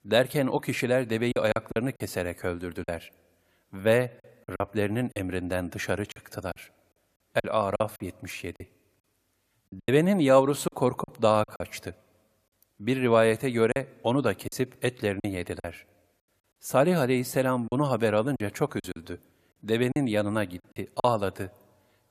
Derken o kişiler deveyi ayaklarını keserek öldürdüler. Ve Rablerinin emrinden dışarı çıktılar. El-Araf 77 Devenin yavrusu korkup dağa kaçtı. Bir rivayete göre onu da kesip etlerini yediler. Salih aleyhisselam bunu haber alınca çok üzüldü. Devenin yanına gitti, ağladı.